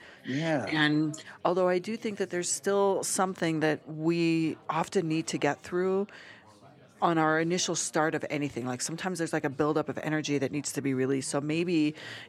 Yeah. And although I do think that there's still something that we often need to get through on our initial start of anything, like sometimes there's like a buildup of energy that needs to be released. So maybe